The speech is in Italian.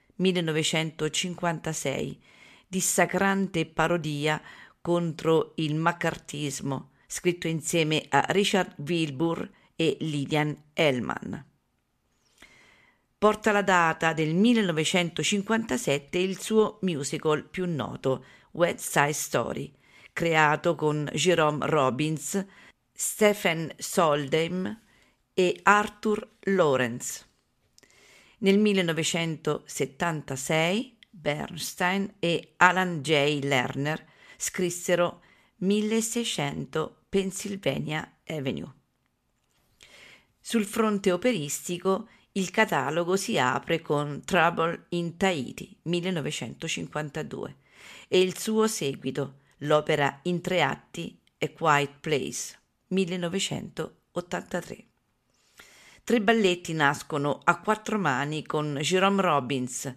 Dissacrante parodia contro il maccartismo, scritto insieme a Richard Wilbur e Lillian Ellman. Porta la data del 1957 il suo musical più noto, West Side Story, creato con Jerome Robbins, Stephen Soldheim e Arthur Lawrence. Nel 1976 Bernstein e Alan J. Lerner scrissero 1600 Pennsylvania Avenue. Sul fronte operistico il catalogo si apre con Trouble in Tahiti, 1952, e il suo seguito, l'opera in tre atti, e Quiet Place, 1983. Tre balletti nascono a quattro mani con Jerome Robbins